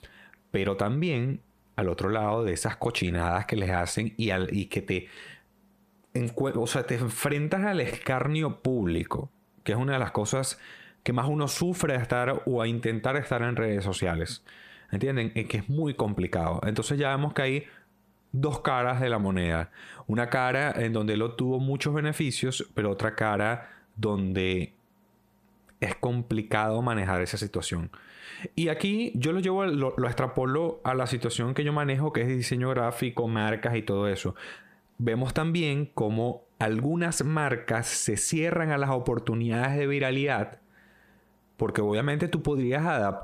Pero también, al otro lado de esas cochinadas que les hacen y, al, y que te... Encu- o sea, te enfrentas al escarnio público, que es una de las cosas que más uno sufre a estar o a intentar estar en redes sociales. ¿Entienden? Es en que es muy complicado. Entonces, ya vemos que hay dos caras de la moneda: una cara en donde él obtuvo muchos beneficios, pero otra cara donde es complicado manejar esa situación. Y aquí yo lo llevo, lo, lo extrapolo a la situación que yo manejo, que es diseño gráfico, marcas y todo eso. Vemos también cómo algunas marcas se cierran a las oportunidades de viralidad porque obviamente tú podrías